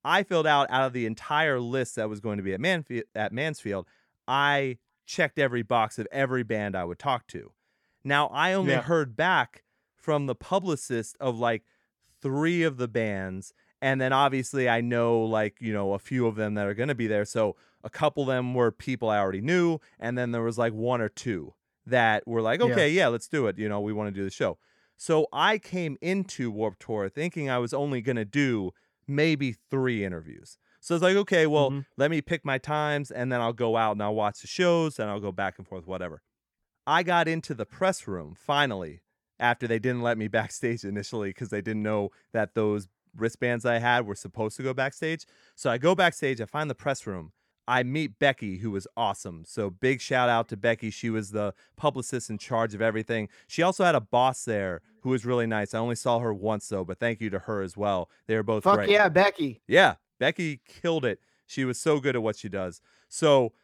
I filled out out of the entire list that was going to be at, Manf- at Mansfield. I checked every box of every band I would talk to. Now, I only yeah. heard back from the publicist of like three of the bands. And then obviously, I know like, you know, a few of them that are going to be there. So a couple of them were people I already knew. And then there was like one or two that were like, okay, yeah, yeah let's do it. You know, we want to do the show. So I came into Warped Tour thinking I was only going to do. Maybe three interviews. So it's like, okay, well, mm-hmm. let me pick my times and then I'll go out and I'll watch the shows and I'll go back and forth, whatever. I got into the press room finally after they didn't let me backstage initially because they didn't know that those wristbands I had were supposed to go backstage. So I go backstage, I find the press room. I meet Becky, who was awesome. So big shout out to Becky. She was the publicist in charge of everything. She also had a boss there who was really nice. I only saw her once, though, but thank you to her as well. They were both Fuck great. yeah, Becky. Yeah. Becky killed it. She was so good at what she does. So